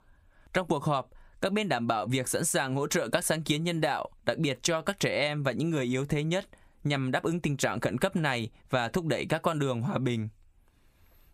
Trong cuộc họp, các bên đảm bảo việc sẵn sàng hỗ trợ các sáng kiến nhân đạo, đặc biệt cho các trẻ em và những người yếu thế nhất nhằm đáp ứng tình trạng khẩn cấp này và thúc đẩy các con đường hòa bình.